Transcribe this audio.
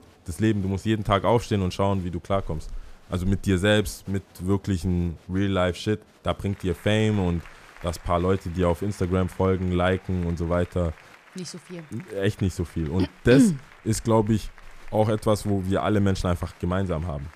das Leben, du musst jeden Tag aufstehen und schauen, wie du klarkommst. Also mit dir selbst, mit wirklichen Real-Life-Shit, da bringt dir Fame und das paar leute die auf instagram folgen liken und so weiter nicht so viel echt nicht so viel und das ist glaube ich auch etwas wo wir alle menschen einfach gemeinsam haben